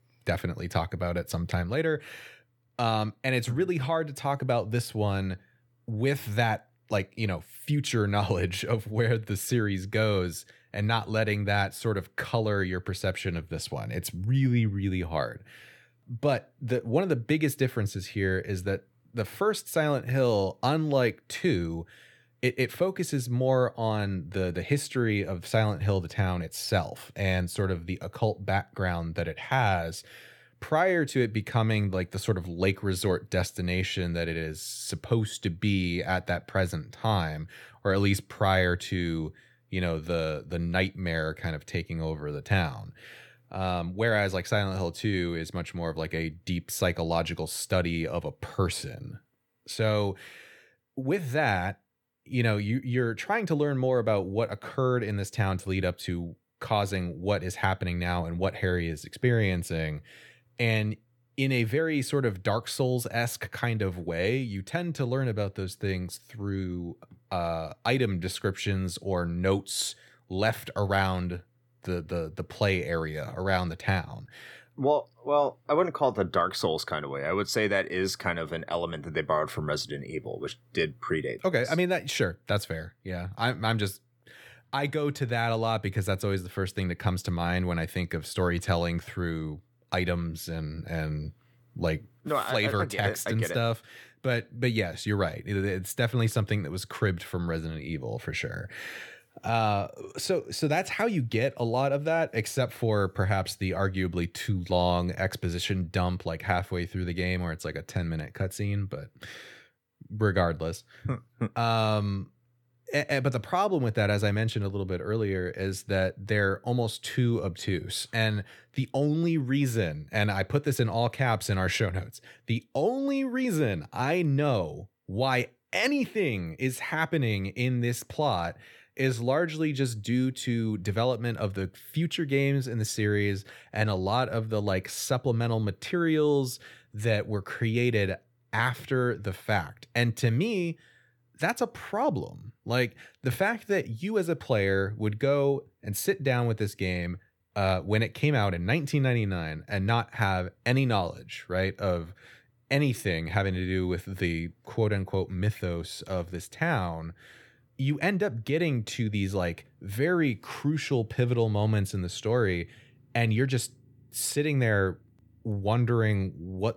definitely talk about it sometime later. Um, and it's really hard to talk about this one with that. Like you know, future knowledge of where the series goes, and not letting that sort of color your perception of this one. It's really, really hard. But the one of the biggest differences here is that the first Silent Hill, unlike two, it, it focuses more on the the history of Silent Hill, the town itself, and sort of the occult background that it has prior to it becoming like the sort of lake resort destination that it is supposed to be at that present time or at least prior to you know the the nightmare kind of taking over the town um, whereas like Silent Hill 2 is much more of like a deep psychological study of a person so with that you know you, you're trying to learn more about what occurred in this town to lead up to causing what is happening now and what Harry is experiencing and in a very sort of Dark Souls esque kind of way, you tend to learn about those things through uh, item descriptions or notes left around the, the the play area around the town. Well, well, I wouldn't call it the Dark Souls kind of way. I would say that is kind of an element that they borrowed from Resident Evil, which did predate. Those. Okay, I mean that sure, that's fair. Yeah, I, I'm just I go to that a lot because that's always the first thing that comes to mind when I think of storytelling through items and and like no, flavor I, I, I text and stuff it. but but yes you're right it's definitely something that was cribbed from resident evil for sure uh, so so that's how you get a lot of that except for perhaps the arguably too long exposition dump like halfway through the game where it's like a 10 minute cutscene but regardless um but the problem with that, as I mentioned a little bit earlier, is that they're almost too obtuse. And the only reason, and I put this in all caps in our show notes, the only reason I know why anything is happening in this plot is largely just due to development of the future games in the series and a lot of the like supplemental materials that were created after the fact. And to me, that's a problem. Like the fact that you as a player would go and sit down with this game uh, when it came out in 1999 and not have any knowledge, right, of anything having to do with the quote unquote mythos of this town, you end up getting to these like very crucial, pivotal moments in the story, and you're just sitting there wondering what